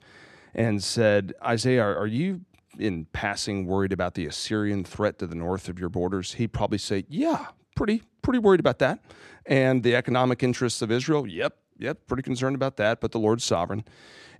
and said, Isaiah, are you in passing worried about the Assyrian threat to the north of your borders? He'd probably say yeah pretty pretty worried about that and the economic interests of Israel yep Yep, pretty concerned about that. But the Lord's sovereign.